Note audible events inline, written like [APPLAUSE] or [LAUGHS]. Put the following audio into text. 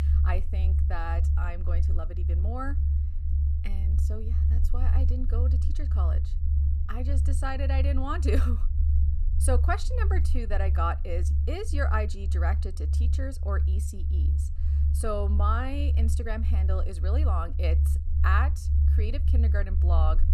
I think that I'm going to love it even more. And so, yeah, that's why I didn't go to teacher college. I just decided I didn't want to. [LAUGHS] so, question number two that I got is Is your IG directed to teachers or ECEs? So, my Instagram handle is really long. It's at creative kindergarten blog